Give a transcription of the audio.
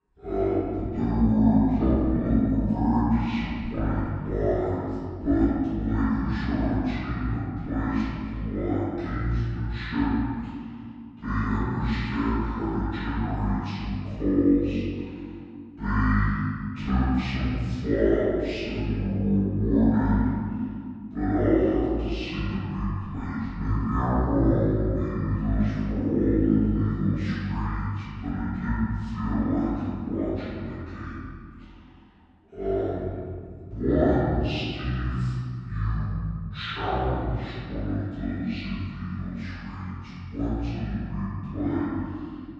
uh, but there were a couple that were very disappointing live but the lakers are a team that plays with a lot of gamesmanship they understand how to generate some calls. They took some flops and were rewarded, but I'll have to see the replays. Maybe I'm wrong. Maybe those were all illegal screens, but it didn't feel like it watching the game. Um, one, Steve, you challenged one of those illegal screens, went to the replay,